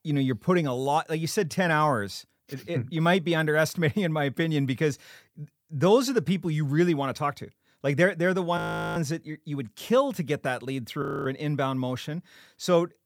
you know you're putting a lot, like you said, ten hours. It, it, you might be underestimating, in my opinion, because those are the people you really want to talk to. Like they're they're the ones that you would kill to get that lead through an inbound motion. So,